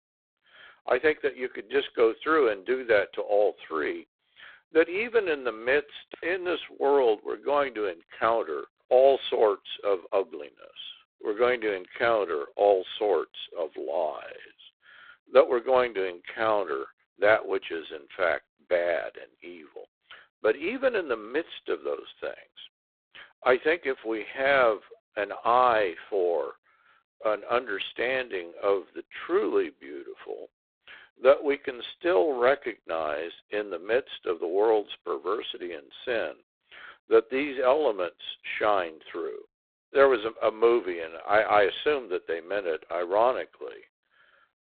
I think that you could just go through and do that to all three that even in the midst in this world we're going to encounter all sorts of ugliness we're going to encounter all sorts of lies that we're going to encounter that which is in fact bad and evil but even in the midst of those things I think if we have an eye for an understanding of the truly beautiful that we can still recognize in the midst of the world's perversity and sin that these elements shine through. There was a, a movie, and I, I assume that they meant it ironically.